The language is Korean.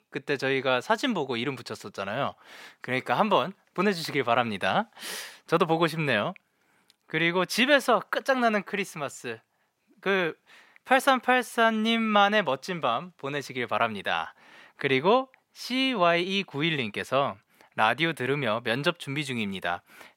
그때 저희가 사진 보고 이름 붙였었잖아요. 그러니까 한번 보내 주시길 바랍니다. 저도 보고 싶네요. 그리고 집에서 끝장나는 크리스마스. 그 8384님만의 멋진 밤 보내시길 바랍니다. 그리고 cye91님께서 라디오 들으며 면접 준비 중입니다.